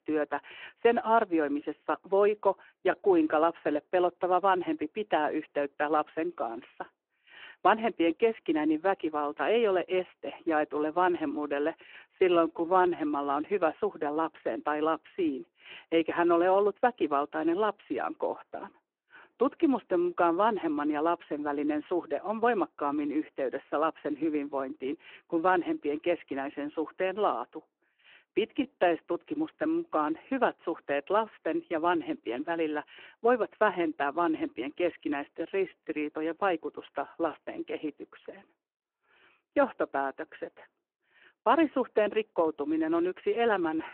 sen arvioimisessa, voiko ja kuinka lapselle pelottava vanhempi pitää yhteyttä lapsen kanssa. Vanhempien keskinäinen väkivalta ei ole este jaetulle vanhemmuudelle silloin, kun vanhemmalla on hyvä suhde lapseen tai lapsiin, eikä hän ole ollut väkivaltainen lapsiaan kohtaan. Tutkimusten mukaan vanhemman ja lapsen välinen suhde on voimakkaammin yhteydessä lapsen hyvinvointiin kuin vanhempien keskinäisen suhteen laatu. Pitkittäistutkimusten mukaan hyvät suhteet lasten ja vanhempien välillä voivat vähentää vanhempien keskinäisten ristiriitojen vaikutusta lasten kehitykseen. Johtopäätökset. Parisuhteen rikkoutuminen on yksi elämän